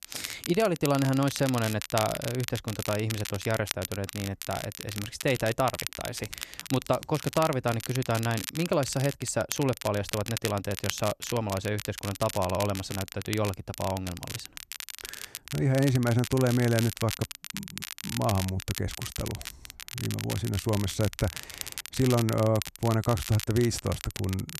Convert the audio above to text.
Ideaalitilannehan olisi sellainen, että yhteiskunta tai ihmiset olisi järjestäytyneet niin, että, että, esimerkiksi teitä ei tarvittaisi. Mutta koska tarvitaan, niin kysytään näin. Minkälaisissa hetkissä sulle paljastuvat ne tilanteet, jossa suomalaisen yhteiskunnan tapa olla olemassa näyttäytyy jollakin tapaa ongelmallisena? No ihan ensimmäisenä tulee mieleen nyt vaikka maahanmuuttokeskustelu viime vuosina Suomessa, että silloin vuonna 2015, kun,